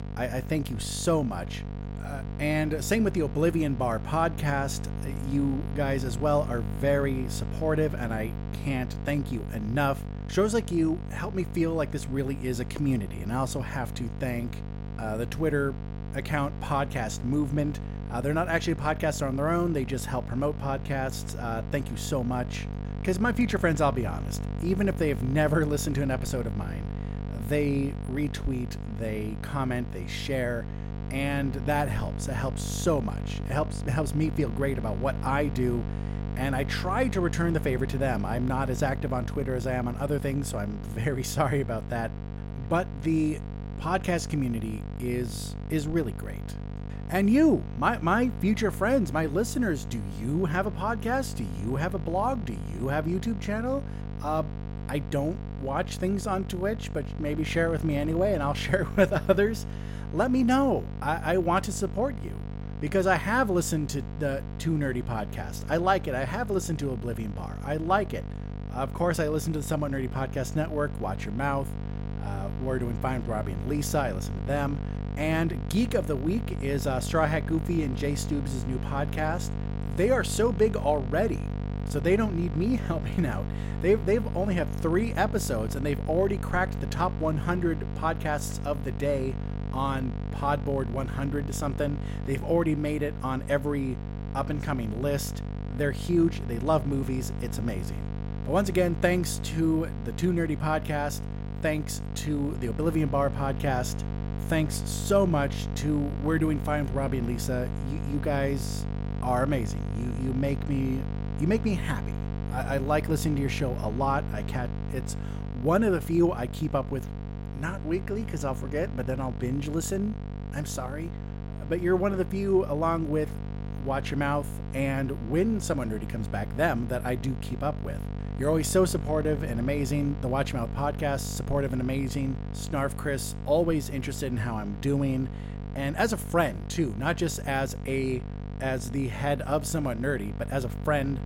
i, I thank you so much uh, and same with the oblivion bar podcast you guys as well are very supportive and i can't thank you enough shows like you help me feel like this really is a community and i also have to thank uh, the twitter account podcast movement uh, they're not actually podcast on their own they just help promote podcasts uh, thank you so much cuz my future friends I'll be honest even if they have never listened to an episode of mine they retweet they comment they share and that helps it helps so much it helps it helps me feel great about what I do and I try to return the favor to them I'm not as active on twitter as I am on other things so I'm very sorry about that but the podcast community is is really great and you my my future friends my listeners do you have a podcast do you have a blog do you have a youtube channel uh, i don't watch things on twitch but maybe share it with me anyway and i'll share it with others let me know I, I want to support you because i have listened to the two nerdy podcasts. i like it i have listened to oblivion bar i like it of course i listen to the somewhat nerdy podcast network watch your mouth uh, we're doing fine with robbie and lisa i listen to them and Geek of the Week is uh, Straw Hat Goofy and Jay Stubbs' new podcast. They are so big already, so they don't need me helping out. They've, they've only had three episodes and they've already cracked the top 100 podcasts of the day on Podboard 100 something. They've already made it on every up and coming list. They're huge. They love movies. It's amazing. But once again, thanks to the Too Nerdy podcast, thanks to the Oblivion Bar podcast. Thanks so much to we're doing fine with Robbie and Lisa. You, you guys are amazing. You you make me you make me happy. I, I like listening to your show a lot. I cat it's one of the few I keep up with, not weekly because I'll forget, but then I'll binge listen. I'm sorry, but you're one of the few along with Watch Your Mouth and When Someone Nerdy Comes Back. Them that I do keep up with you're always so supportive and amazing the watch mouth podcast supportive and amazing snarf chris always interested in how i'm doing and as a friend too not just as a as the head of somewhat nerdy but as a friend